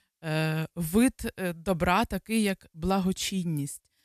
е, вид добра, такий як благочинність.